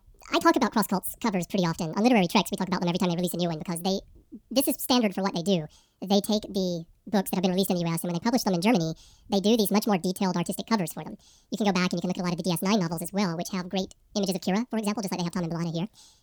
I talk about cross cults covers pretty often on literary Treks, We talk about them every time they release a new one because they this is standard for what they do. They take the books that have been released in the u s and when they publish them in Germany, they do these much more detailed artistic covers for them. You can go back and you can look at a lot of the d s nine novels as well, which have great images of Kira, for example, just like they have Tom and Bellana here.